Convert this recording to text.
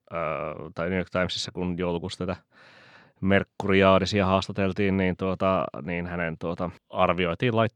tai New York Timesissa kun joulukuussa tätä Merkuriaadisia haastateltiin, niin, tuota, niin, hänen tuota, arvioitiin